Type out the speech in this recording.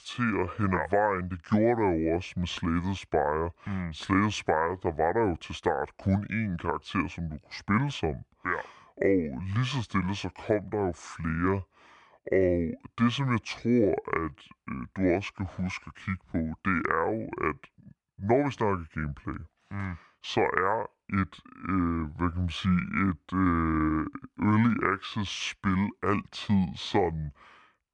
hen ad ja. vejen Det gjorde der jo også med Slated Spire mm. Slated Spire der var der jo til start Kun én karakter som du kunne spille som ja. Og lige så stille så kom der jo flere Og det som jeg tror at øh, du også skal huske at kigge på Det er jo at Når vi snakker gameplay mm. Så er et øh, hvad kan man sige? et uh, early access spil altid sådan,